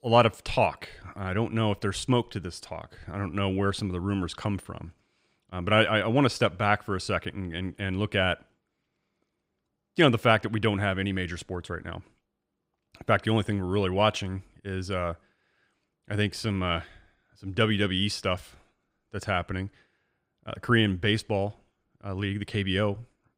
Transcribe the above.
a lot of talk. I don't know if there's smoke to this talk. I don't know where some of the rumors come from. Um, but I, I, I want to step back for a second and, and, and look at, you know, the fact that we don't have any major sports right now. In fact, the only thing we're really watching is. Uh, I think some uh, some WWE stuff that's happening. Uh, Korean Baseball uh, League, the KBO